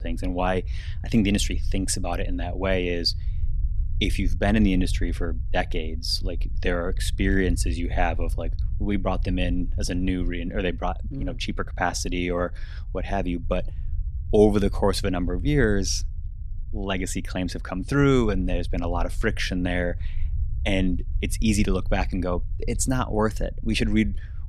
and why i think the industry thinks about it in that way is if you've been in the industry for decades like there are experiences you have of like we brought them in as a new re- or they brought you know cheaper capacity or what have you but over the course of a number of years legacy claims have come through and there's been a lot of friction there and it's easy to look back and go it's not worth it we should read